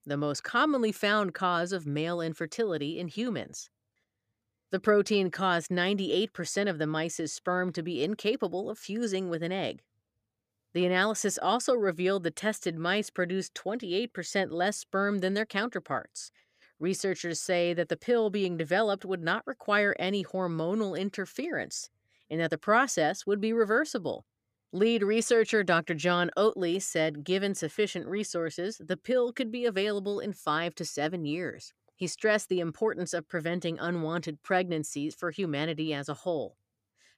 the most commonly found cause of male infertility in humans the protein caused 98% of the mice's sperm to be incapable of fusing with an egg. The analysis also revealed the tested mice produced 28% less sperm than their counterparts. Researchers say that the pill being developed would not require any hormonal interference, and that the process would be reversible. Lead researcher Dr. John Oatley said, given sufficient resources, the pill could be available in five to seven years. He stressed the importance of preventing unwanted pregnancies for humanity as a whole.